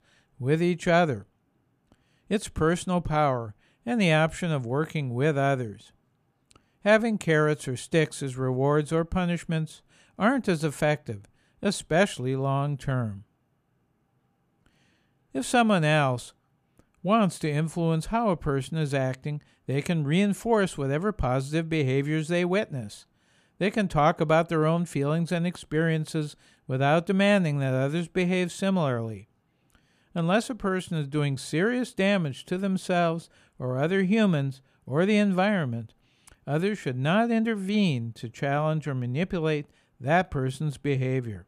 with each other. It's personal power and the option of working with others. Having carrots or sticks as rewards or punishments aren't as effective, especially long term. If someone else wants to influence how a person is acting, they can reinforce whatever positive behaviors they witness. They can talk about their own feelings and experiences without demanding that others behave similarly. Unless a person is doing serious damage to themselves or other humans or the environment, Others should not intervene to challenge or manipulate that person's behavior.